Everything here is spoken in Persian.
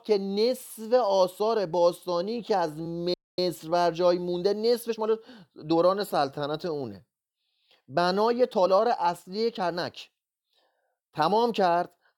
که نصف آثار باستانی که از مصر بر جای مونده نصفش مال دوران سلطنت اونه بنای تالار اصلی کرنک تمام کرد